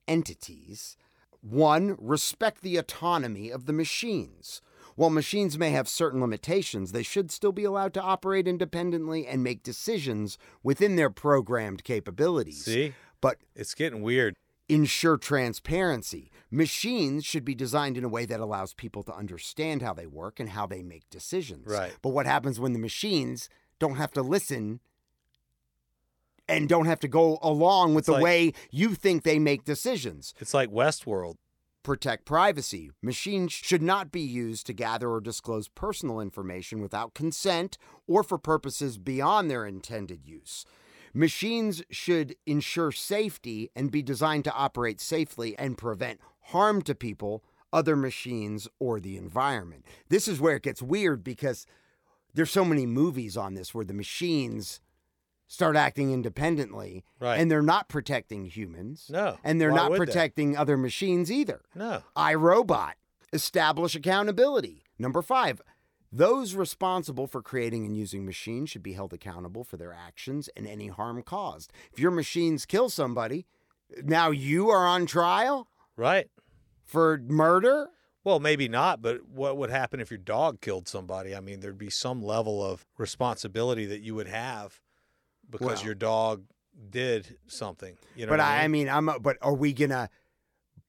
entities. One, respect the autonomy of the machines. While machines may have certain limitations, they should still be allowed to operate independently and make decisions within their programmed capabilities. See? But it's getting weird. Ensure transparency. Machines should be designed in a way that allows people to understand how they work and how they make decisions. Right. But what happens when the machines don't have to listen? and don't have to go along with it's the like, way you think they make decisions. It's like Westworld. Protect privacy. Machines should not be used to gather or disclose personal information without consent or for purposes beyond their intended use. Machines should ensure safety and be designed to operate safely and prevent harm to people, other machines, or the environment. This is where it gets weird because there's so many movies on this where the machines start acting independently right and they're not protecting humans. No. And they're Why not protecting they? other machines either. No. iRobot, establish accountability. Number five, those responsible for creating and using machines should be held accountable for their actions and any harm caused. If your machines kill somebody, now you are on trial. Right. For murder? Well, maybe not, but what would happen if your dog killed somebody? I mean, there'd be some level of responsibility that you would have. Because well, your dog did something you know but I mean? I mean I'm a, but are we gonna